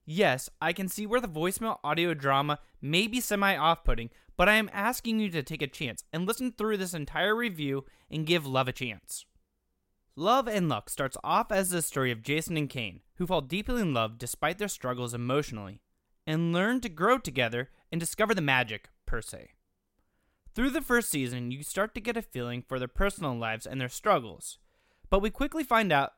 yes, I can see where the voicemail audio drama may be semi off putting, but I am asking you to take a chance and listen through this entire review and give love a chance. Love and Luck starts off as the story of Jason and Kane, who fall deeply in love despite their struggles emotionally, and learn to grow together and discover the magic, per se. Through the first season, you start to get a feeling for their personal lives and their struggles. But we quickly find out